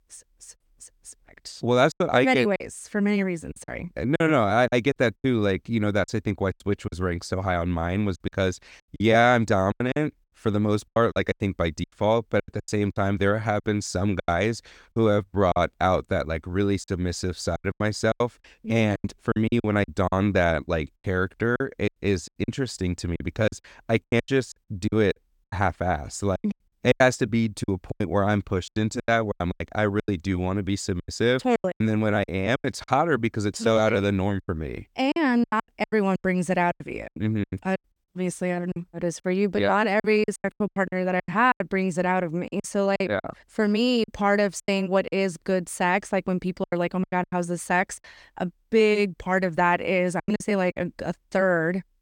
well that's what In I many get. ways. For many reasons. Sorry. No, no, no. I, I get that too. Like, you know, that's I think why Switch was ranked so high on mine was because yeah, I'm dominant for the most part, like I think by default. But at the same time, there have been some guys who have brought out that like really submissive side of myself. Mm-hmm. And for me, when I don that like character, it is interesting to me because I can't just do it half assed. Like mm-hmm. It has to be to a point where I'm pushed into that, where I'm like, I really do want to be submissive. Totally. And then when I am, it's hotter because it's totally. so out of the norm for me. And not everyone brings it out of you. Mm-hmm. I, obviously, I don't know what it is for you, but yeah. not every sexual partner that I've had brings it out of me. So like yeah. for me, part of saying what is good sex, like when people are like, oh, my God, how's the sex? A big part of that is I'm going to say like a, a third